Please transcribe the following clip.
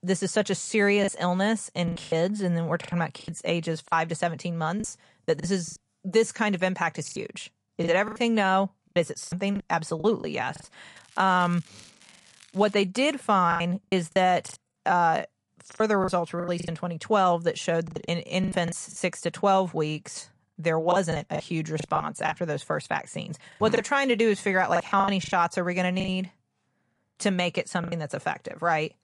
this is such a serious illness in kids, and then we're talking about kids ages five to seventeen months. That this is this kind of impact is huge. Is it everything? No, but is it something? Absolutely, yes. Um, what they did find is that uh, further the results released in twenty twelve, that showed that in infants six to twelve weeks there wasn't a huge response after those first vaccines mm-hmm. what they're trying to do is figure out like how many shots are we going to need to make it something that's effective right